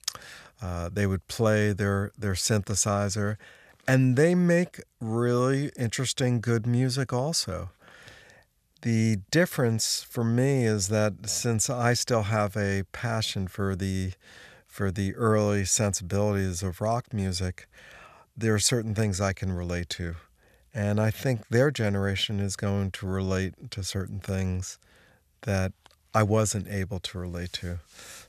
they would play their, their synthesizer, and they make really interesting, good music also. The difference for me is that since I still have a passion for the, for the early sensibilities of rock music, there are certain things I can relate to. And I think their generation is going to relate to certain things that I wasn't able to relate to.